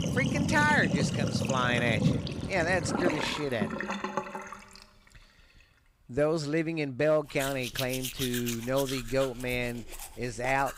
a freaking tire just comes flying at you. Yeah, that'd scare the shit out of me. Those living in Bell County claim to know the Goatman is out